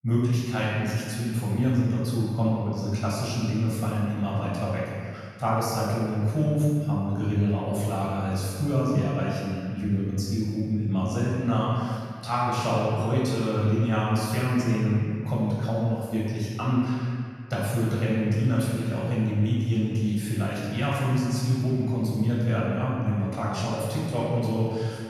Möglichkeiten, sich zu informieren, sind dazu gekommen, aber diese klassischen Dinge fallen immer weiter weg. Tageszeitungen und Co haben eine geringere Auflage als früher, sie erreichen jüngere Zielgruppen immer seltener. Tagesschau heute lineares Fernsehen kommt kaum noch wirklich an. Dafür drängen die natürlich auch in die Medien, die vielleicht eher von diesen Zielgruppen konsumiert werden. Ja? Nehmen wir Tagesschau auf TikTok und so